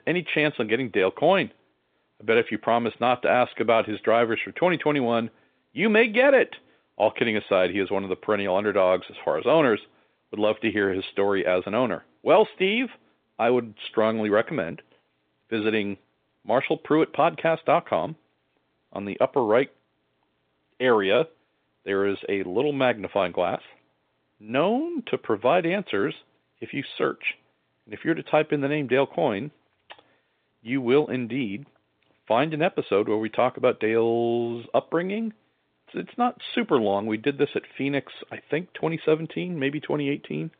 Any chance on getting Dale Coyne? I bet if you promise not to ask about his drivers for 2021, you may get it. All kidding aside, he is one of the perennial underdogs as far as owners. Would love to hear his story as an owner. Well, Steve, I would strongly recommend visiting marshallpruittpodcast.com. On the upper right area, there is a little magnifying glass known to provide answers if you search. And if you're to type in the name Dale Coyne, you will indeed find an episode where we talk about Dale's upbringing. It's it's not super long. We did this at Phoenix, I think 2017, maybe 2018.